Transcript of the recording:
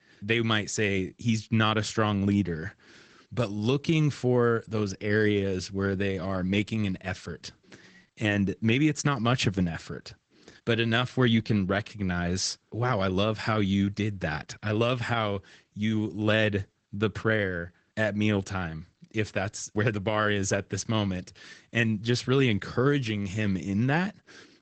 They might say, he's not a strong leader, but looking for those areas where they are making an effort. And maybe it's not much of an effort. But enough where you can recognize, wow, I love how you did that. I love how you led the prayer at mealtime, if that's where the bar is at this moment. And just really encouraging him in that.